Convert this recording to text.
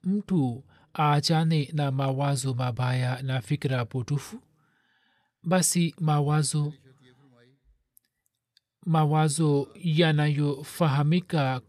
mtu aachane na mawazo mabaya na fikra potufu basi mawazo mawazo yanayofahamika